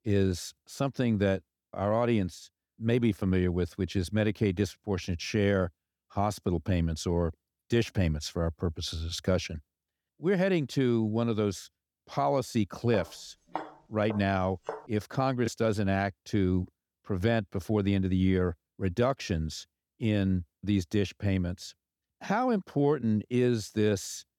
is something that our audience may be familiar with, which is Medicaid disproportionate share hospital payments or DISH payments for our purposes of discussion. We're heading to one of those policy cliffs right now if Congress doesn't act to prevent before the end of the year reductions in these DISH payments. How important is this